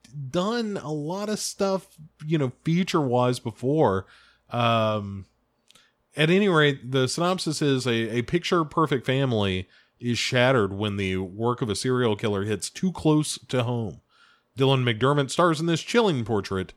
done a lot of stuff, you know, feature wise before. Um,. At any rate, the synopsis is a, a picture-perfect family is shattered when the work of a serial killer hits too close to home. Dylan McDermott stars in this chilling portrait